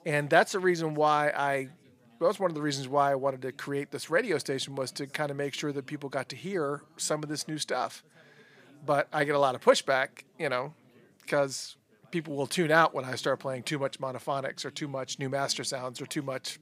And that's the reason why I that's one of the reasons why I wanted to create this radio station was to kind of make sure that people got to hear some of this new stuff. But I get a lot of pushback, you know, cuz people will tune out when I start playing too much monophonics or too much new master sounds or too much